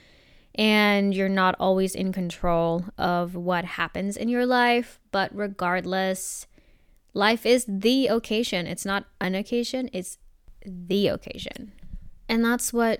and you're not always in control of what happens in your life. But regardless, life is the occasion. It's not an occasion, it's the occasion. And that's what